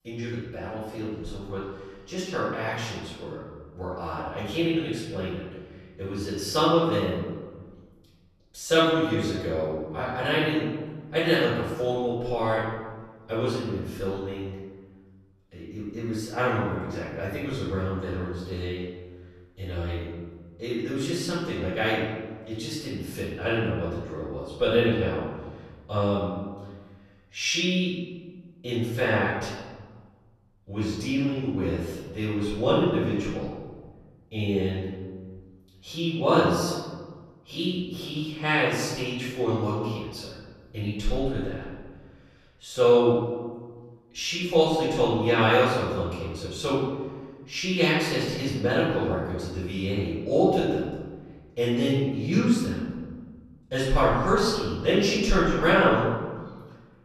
injured on in the battlefield and so forth, just her actions were, were odd. i can't even explain it. it was at some event several years ago. I, and i didn't, i didn't have like a formal part. i wasn't even filming. It it was I don't remember exactly I think it was around Veterans Day, and I there it, it was just something like I it just didn't fit I don't know what the drill was but anyhow, um she in fact was dealing with there was one individual, and he was he he has stage four lung cancer and he told her that so. She falsely told him, yeah, I also have lung cancer. So she accessed his medical records at the VA, altered them, and then used them as part of her scheme. Then she turns around